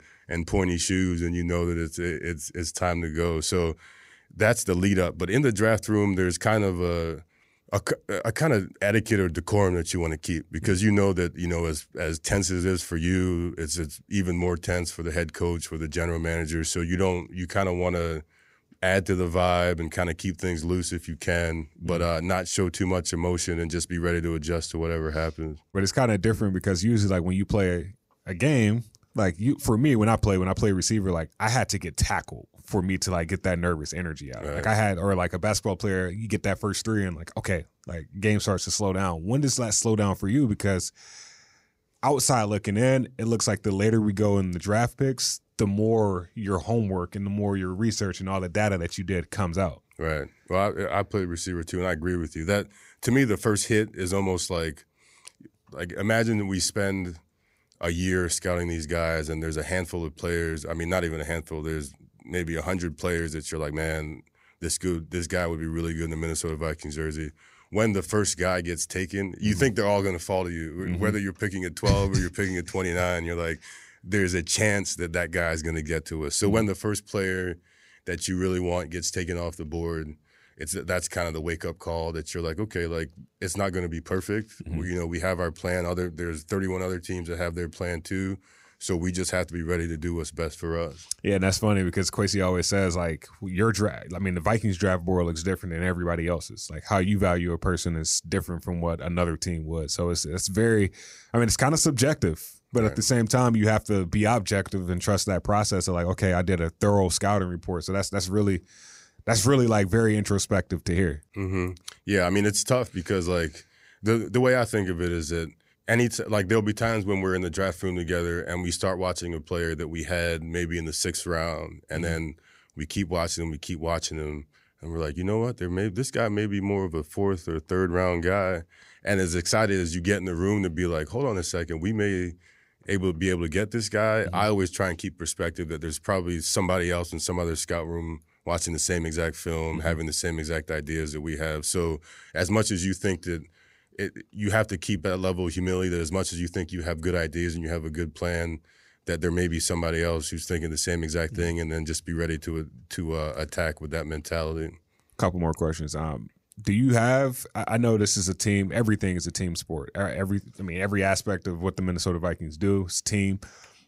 and pointy shoes and you know that it's it, it's it's time to go so that's the lead up but in the draft room there's kind of a a, a kind of etiquette or decorum that you want to keep, because you know that you know as as tense as it is for you, it's it's even more tense for the head coach for the general manager. So you don't you kind of want to add to the vibe and kind of keep things loose if you can, but uh, not show too much emotion and just be ready to adjust to whatever happens. But it's kind of different because usually, like when you play a game, like you for me when I play when I play receiver, like I had to get tackled. For me to like get that nervous energy out. Right. Like I had or like a basketball player, you get that first three and like, okay, like game starts to slow down. When does that slow down for you? Because outside looking in, it looks like the later we go in the draft picks, the more your homework and the more your research and all the data that you did comes out. Right. Well, I I played receiver too, and I agree with you. That to me the first hit is almost like like imagine that we spend a year scouting these guys and there's a handful of players. I mean, not even a handful, there's maybe 100 players that you're like man this good this guy would be really good in the Minnesota Vikings jersey when the first guy gets taken you mm-hmm. think they're all going to fall to you mm-hmm. whether you're picking at 12 or you're picking at 29 you're like there's a chance that that guy is going to get to us so mm-hmm. when the first player that you really want gets taken off the board it's that's kind of the wake up call that you're like okay like it's not going to be perfect mm-hmm. we, you know we have our plan other there's 31 other teams that have their plan too so we just have to be ready to do what's best for us. Yeah, and that's funny because Quasi always says, like, your draft. I mean, the Vikings draft board looks different than everybody else's. Like, how you value a person is different from what another team would. So it's it's very. I mean, it's kind of subjective, but right. at the same time, you have to be objective and trust that process. Of like, okay, I did a thorough scouting report. So that's that's really, that's really like very introspective to hear. Mm-hmm. Yeah, I mean, it's tough because like the the way I think of it is that. Any t- like there'll be times when we're in the draft room together and we start watching a player that we had maybe in the sixth round and then we keep watching them we keep watching him, and we're like you know what there may this guy may be more of a fourth or third round guy and as excited as you get in the room to be like hold on a second we may able to be able to get this guy mm-hmm. I always try and keep perspective that there's probably somebody else in some other scout room watching the same exact film having the same exact ideas that we have so as much as you think that. It, you have to keep that level of humility that as much as you think you have good ideas and you have a good plan, that there may be somebody else who's thinking the same exact thing, and then just be ready to uh, to uh, attack with that mentality. A Couple more questions. Um, do you have? I know this is a team. Everything is a team sport. Every, I mean, every aspect of what the Minnesota Vikings do is team.